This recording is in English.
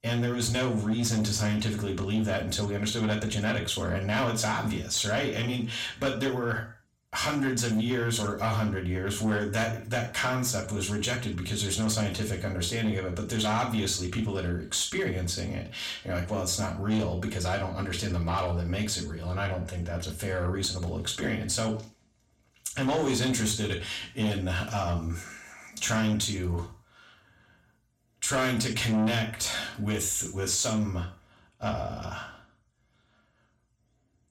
and there was no reason to scientifically believe that until we understood what epigenetics were and now it's obvious right i mean but there were hundreds of years or a hundred years where that, that concept was rejected because there's no scientific understanding of it but there's obviously people that are experiencing it and you're like well it's not real because i don't understand the model that makes it real and i don't think that's a fair or reasonable experience so i'm always interested in um, trying to Trying to connect with with some uh,